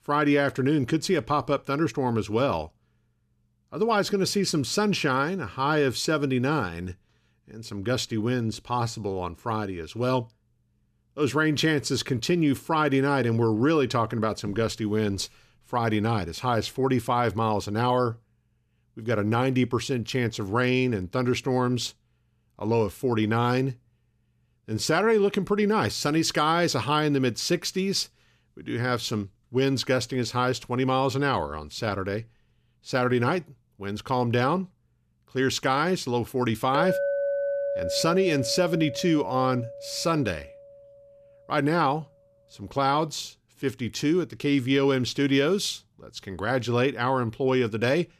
Friday afternoon could see a pop up thunderstorm as well. Otherwise, going to see some sunshine, a high of 79, and some gusty winds possible on Friday as well. Those rain chances continue Friday night, and we're really talking about some gusty winds Friday night, as high as 45 miles an hour. We've got a 90% chance of rain and thunderstorms, a low of 49. And Saturday looking pretty nice. Sunny skies, a high in the mid 60s. We do have some winds gusting as high as 20 miles an hour on saturday. saturday night, winds calm down. clear skies, low 45, and sunny in 72 on sunday. right now, some clouds, 52 at the kvom studios. let's congratulate our employee of the day,